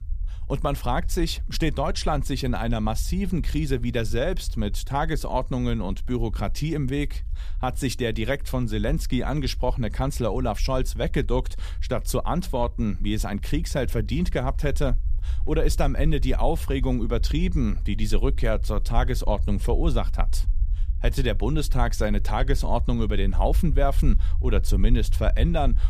Und man fragt sich, steht Deutschland sich in einer massiven Krise wieder selbst mit Tagesordnungen und Bürokratie im Weg? Hat sich der direkt von Selensky angesprochene Kanzler Olaf Scholz weggeduckt, statt zu antworten, wie es ein Kriegshalt verdient gehabt hätte? oder ist am Ende die Aufregung übertrieben, die diese Rückkehr zur Tagesordnung verursacht hat? Hätte der Bundestag seine Tagesordnung über den Haufen werfen oder zumindest verändern,